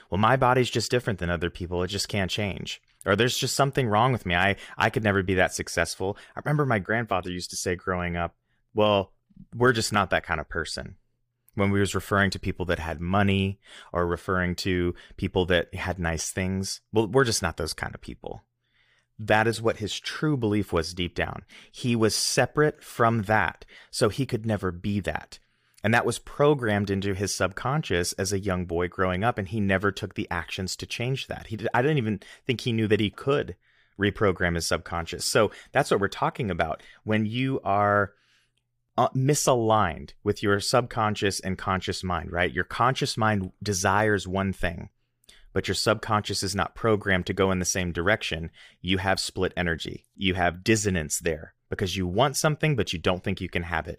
well, my body's just different than other people, it just can't change, or there's just something wrong with me, I, I could never be that successful. I remember my grandfather used to say growing up, well, we're just not that kind of person. When we were referring to people that had money or referring to people that had nice things, well we're just not those kind of people. That is what his true belief was deep down. He was separate from that, so he could never be that, and that was programmed into his subconscious as a young boy growing up, and he never took the actions to change that he did, I didn't even think he knew that he could reprogram his subconscious, so that's what we're talking about when you are. Uh, misaligned with your subconscious and conscious mind right your conscious mind desires one thing but your subconscious is not programmed to go in the same direction you have split energy you have dissonance there because you want something but you don't think you can have